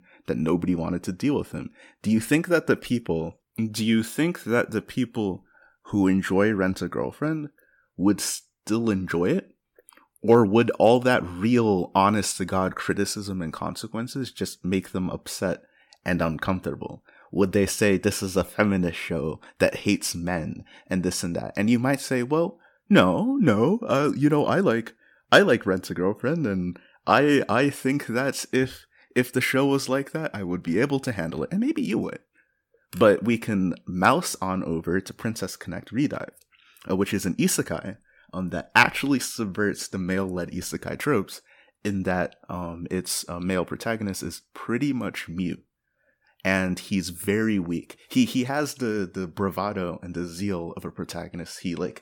that nobody wanted to deal with him. Do you think that the people? Do you think that the people who enjoy Rent a Girlfriend would still enjoy it, or would all that real, honest-to-God criticism and consequences just make them upset and uncomfortable? Would they say this is a feminist show that hates men and this and that? And you might say, well, no, no. Uh, you know, I like I like Rent a Girlfriend, and I I think that if if the show was like that, I would be able to handle it, and maybe you would. But we can mouse on over to Princess Connect Re:Dive, which is an isekai um, that actually subverts the male-led isekai tropes in that um, its uh, male protagonist is pretty much mute, and he's very weak. He he has the the bravado and the zeal of a protagonist. He